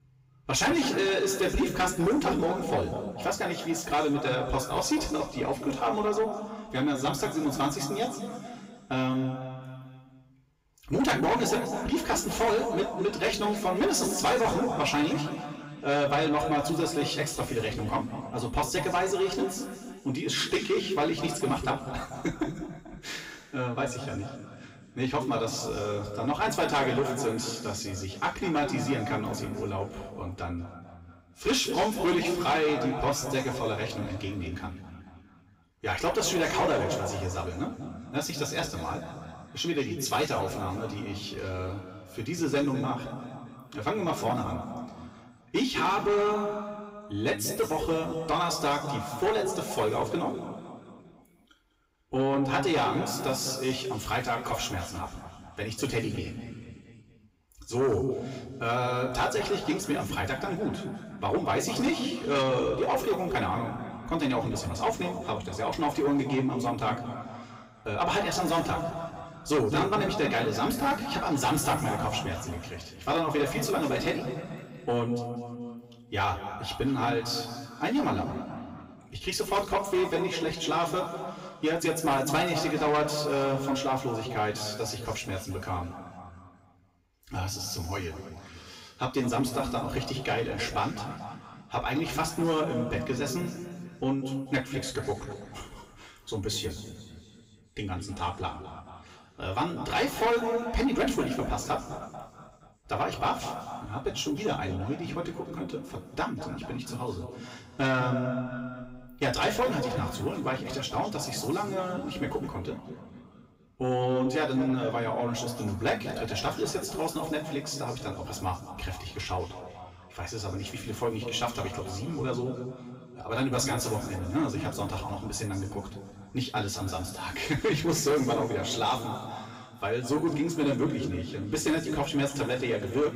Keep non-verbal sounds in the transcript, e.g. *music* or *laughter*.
Wahrscheinlich äh, ist der Briefkasten Montagmorgen voll. Ich weiß gar nicht, wie es gerade mit der Post aussieht, ob die aufgehört haben oder so. Wir haben ja Samstag, 27. jetzt. Ähm, Montagmorgen ist der Briefkasten voll mit, mit Rechnungen von mindestens zwei Wochen wahrscheinlich. Äh, weil nochmal zusätzlich extra viele Rechnungen kommen. Also Postsäckeweise regnet's. Und die ist stinkig, weil ich nichts gemacht habe. *laughs* äh, weiß ich ja nicht. Nee, ich hoffe mal, dass äh, da noch ein, zwei Tage Luft sind, dass sie sich akklimatisieren kann aus ihrem Urlaub und dann frisch, fromm, fröhlich, frei die Postsäcke voller Rechnungen entgegennehmen kann. Ja, ich glaube, das ist schon wieder Kauderwelsch, was ich hier sabbeln. ne? Das ist nicht das erste Mal. Das ist schon wieder die zweite Aufnahme, die ich äh, für diese Sendung mache. Ja, fangen wir mal vorne an. Ich habe letzte Woche, Donnerstag, die vorletzte Folge aufgenommen und hatte ja Angst, dass ich am Freitag Kopfschmerzen habe, wenn ich zu Teddy gehe. So, äh, tatsächlich ging es mir am Freitag dann gut. Warum, weiß ich nicht. Äh, die Aufregung, keine Ahnung. Konnte dann ja auch ein bisschen was aufnehmen. Habe euch das ja auch schon auf die Ohren gegeben am Sonntag. Äh, aber halt erst am Sonntag. So, dann war nämlich der geile Samstag. Ich habe am Samstag meine Kopfschmerzen gekriegt. Ich war dann auch wieder viel zu lange bei Teddy und ja, ich bin halt ein Jammerlappen. Ich krieg sofort Kopfweh, wenn ich schlecht schlafe. Hier hat's jetzt mal zwei Nächte gedauert äh, von Schlaflosigkeit, dass ich Kopfschmerzen bekam. Ah, das ist zum Heulen. Hab den Samstag dann auch richtig geil entspannt. Hab eigentlich fast nur im Bett gesessen und Netflix geguckt, *laughs* so ein bisschen, den ganzen Tag lang. Äh, wann drei Folgen Penny Dreadful die ich verpasst hab? Da war ich baff. Ich habe jetzt schon wieder einen neu, die ich heute gucken könnte. Verdammt, und ich bin nicht zu Hause. Ähm ja, drei Folgen hatte ich nachzuholen. War ich echt erstaunt, dass ich so lange nicht mehr gucken konnte. Und ja, dann war ja Orange is the New Black. Dritte Staffel ist jetzt draußen auf Netflix. Da habe ich dann auch erstmal kräftig geschaut. Ich weiß jetzt aber nicht, wie viele Folgen ich geschafft habe, ich glaube sieben oder so. Aber dann übers ganze Wochenende. Ne? Also ich habe Sonntag auch noch ein bisschen lang geguckt. Nicht alles am Samstag. *laughs* ich musste irgendwann auch wieder schlafen, weil so gut ging es mir dann wirklich nicht. Ein bisschen hat die Kopfschmerztablette ja